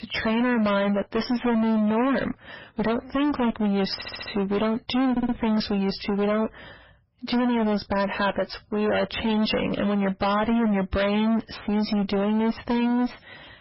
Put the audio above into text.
train our mind that this is the new norm. We don't think like we used to. We don't do the things we used to. We don't do any of those bad habits. We are changing. And when your body and your brain sees you doing these things,